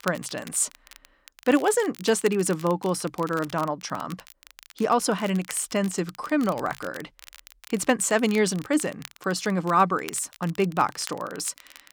for instance. But it wasn't just that he was a vocal supporter of Donald Trump, he also had an extensive criminal record. He'd spent seven years in prison for a string of robberies on big box stores